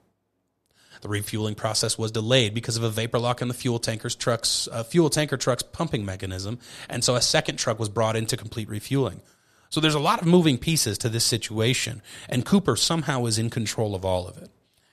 The refueling process was delayed because of a vapor lock in the fuel tanker's truck's uh, fuel tanker truck's pumping mechanism and so a second truck was brought in to complete refueling. So there's a lot of moving pieces to this situation and Cooper somehow is in control of all of it.